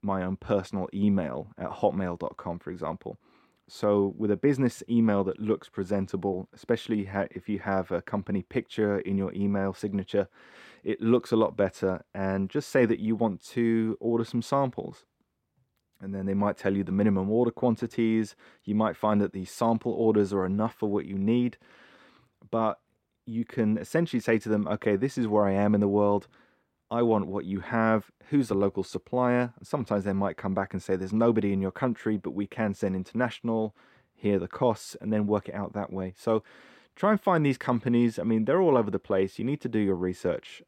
my own personal email at hotmail.com, for example. So, with a business email that looks presentable, especially if you have a company picture in your email signature, it looks a lot better. And just say that you want to order some samples, and then they might tell you the minimum order quantities. You might find that the sample orders are enough for what you need, but you can essentially say to them, Okay, this is where I am in the world. I want what you have. Who's the local supplier? Sometimes they might come back and say, There's nobody in your country, but we can send international, hear the costs, and then work it out that way. So try and find these companies. I mean, they're all over the place. You need to do your research.